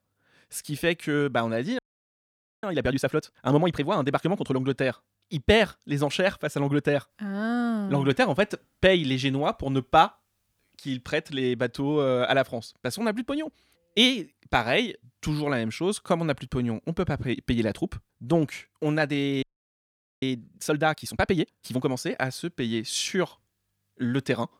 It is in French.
Ce qui fait que, bah, on a dit, hein, il a perdu sa flotte. À un moment, il prévoit un débarquement contre l'Angleterre. Il perd les enchères face à l'Angleterre. Ah. L'Angleterre, en fait, paye les Génois pour ne pas qu'ils prêtent les bateaux à la France. Parce qu'on n'a plus de pognon. Et pareil, toujours la même chose. Comme on n'a plus de pognon, on ne peut pas pay- payer la troupe. Donc, on a des soldats qui ne sont pas payés, qui vont commencer à se payer sur le terrain.